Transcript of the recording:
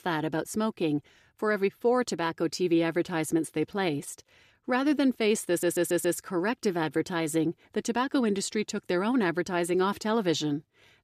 ad about smoking for every four tobacco TV advertisements they placed. Rather than face this corrective advertising, the tobacco industry took their own advertising off television.